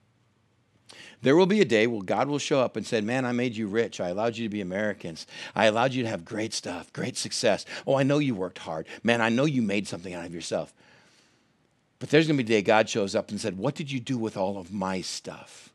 There will be a day where God will show up and say, Man, I made you rich. I allowed you to be Americans. I allowed you to have great stuff, great success. Oh, I know you worked hard. Man, I know you made something out of yourself. But there's going to be a day God shows up and said, What did you do with all of my stuff?